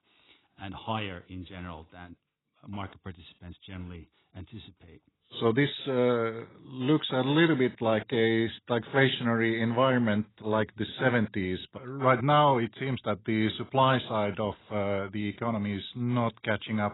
and higher in general than. Market participants generally anticipate. So, this uh, looks a little bit like a stagflationary environment like the 70s. But right now, it seems that the supply side of uh, the economy is not catching